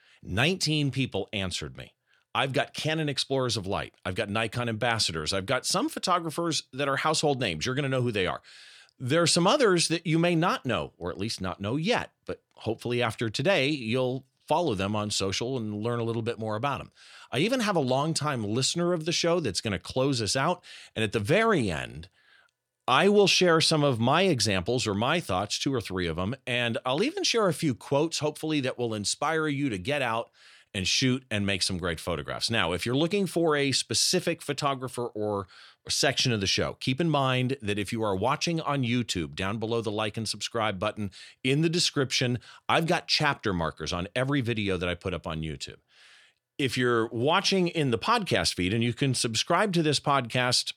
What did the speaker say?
19 people answered me I've got Canon Explorers of Light. I've got Nikon Ambassadors. I've got some photographers that are household names. You're going to know who they are. There are some others that you may not know, or at least not know yet, but hopefully after today, you'll follow them on social and learn a little bit more about them. I even have a longtime listener of the show that's going to close us out. And at the very end, I will share some of my examples or my thoughts, two or three of them. And I'll even share a few quotes, hopefully, that will inspire you to get out and shoot and make some great photographs now if you're looking for a specific photographer or, or section of the show keep in mind that if you are watching on youtube down below the like and subscribe button in the description i've got chapter markers on every video that i put up on youtube if you're watching in the podcast feed and you can subscribe to this podcast